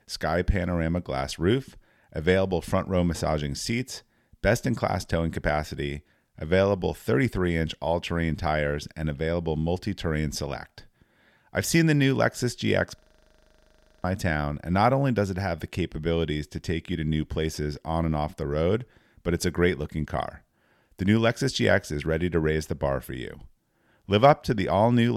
sky panorama glass roof, available front row massaging seats, best in class towing capacity, available 33 inch all terrain tires, and available multi terrain select. I've seen the new Lexus GX popping my town, and not only does it have the capabilities to take you to new places on and off the road, but it's a great looking car. The new Lexus GX is ready to raise the bar for you. Live up to the all new